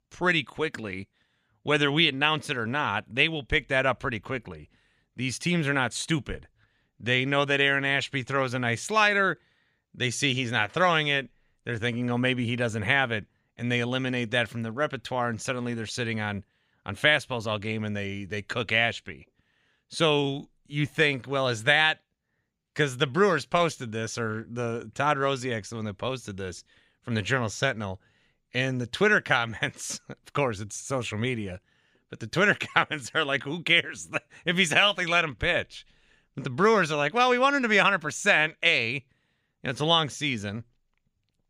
pretty quickly. Whether we announce it or not, they will pick that up pretty quickly. These teams are not stupid. They know that Aaron Ashby throws a nice slider. They see he's not throwing it. They're thinking, "Oh, maybe he doesn't have it." And they eliminate that from the repertoire and suddenly they're sitting on on fastballs all game and they they cook Ashby. So you think, well, is that because the Brewers posted this, or the Todd Rosiex, the one that posted this from the Journal Sentinel, and the Twitter comments, of course, it's social media, but the Twitter comments are like, who cares? If he's healthy, let him pitch. But the Brewers are like, well, we want him to be 100%, A, and you know, it's a long season.